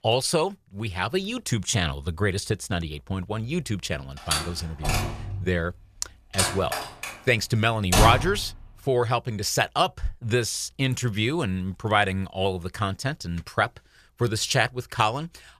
Also, we have a YouTube channel, the Greatest Hits98.1 YouTube channel, and find those interviews there as well. Thanks to Melanie Rogers for helping to set up this interview and providing all of the content and prep. For this chat with Colin.